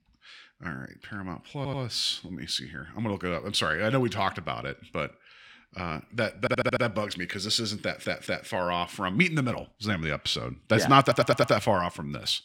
all right, Paramount Plus. Let me see here. I'm gonna look it up. I'm sorry. I know we talked about it, but uh, that that bugs me because this isn't that far off from Meet in the Middle. Is the name of the episode? That's yeah. not that far off from this,